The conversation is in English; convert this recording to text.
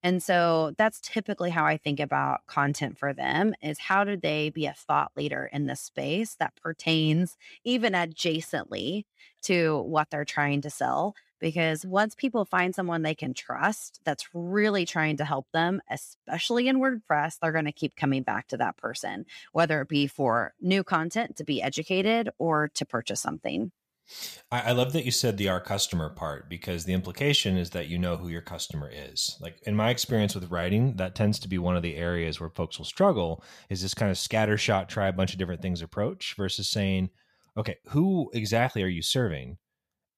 And so that's typically how I think about content for them is how do they be a thought leader in the space that pertains even adjacently to what they're trying to sell? Because once people find someone they can trust that's really trying to help them, especially in WordPress, they're going to keep coming back to that person whether it be for new content to be educated or to purchase something. I love that you said the "our customer" part because the implication is that you know who your customer is. Like in my experience with writing, that tends to be one of the areas where folks will struggle—is this kind of scattershot, try a bunch of different things approach versus saying, "Okay, who exactly are you serving,